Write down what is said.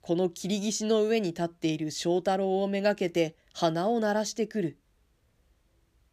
この切り岸の上に立っている翔太郎をめがけて鼻を鳴らしてくる